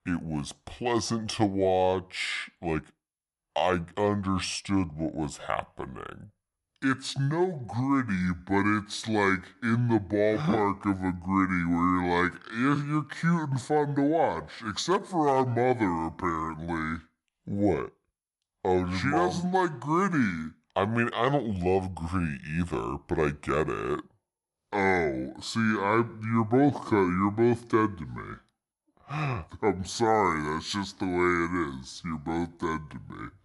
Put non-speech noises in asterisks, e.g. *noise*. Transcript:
It was pleasant to watch. Like, I understood what was happening. It's no gritty, but it's like in the ballpark *laughs* of a gritty where you're like, you're cute and fun to watch. Except for our mother, apparently. What? Oh, she mom- doesn't like gritty. I mean, I don't love gritty either, but I get it. Oh, see, I. You're both cut. You're both dead to me. *gasps* I'm sorry. That's just the way it is. You're both dead to me.